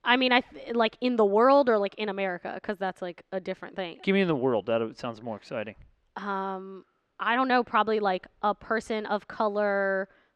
I mean, I th- like in the world or like in America? Because that's like a different thing. Give me in the world. That uh, sounds more exciting. Um, I don't know. Probably like a person of color